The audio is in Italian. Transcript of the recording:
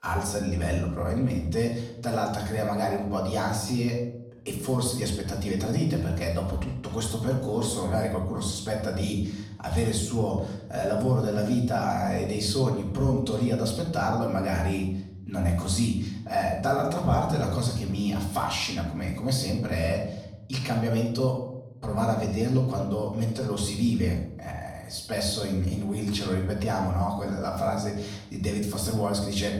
alza il livello, probabilmente, dall'altra, crea magari un po' di ansie. E forse di aspettative tradite. Perché dopo tutto questo percorso, magari qualcuno si aspetta di avere il suo eh, lavoro della vita e dei sogni pronto lì ad aspettarlo, e magari non è così. Eh, dall'altra parte la cosa che mi affascina, come, come sempre, è il cambiamento provare a vederlo quando, mentre lo si vive. Eh, spesso in, in Will ce lo ripetiamo: no? quella la frase di David Foster Wallace che dice.